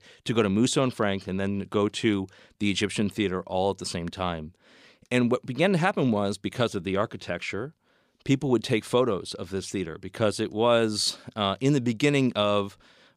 to go to musso and frank and then go to the egyptian theater all at the same time and what began to happen was because of the architecture People would take photos of this theater because it was uh, in the beginning of,